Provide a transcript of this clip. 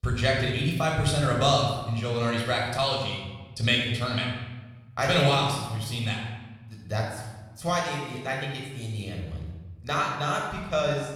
projected 85% or above in joe Linardi's bracketology to make the tournament. It's I been a while since we've seen that. Th- that's that's why the Indiana I think it's the Indiana win. Not not because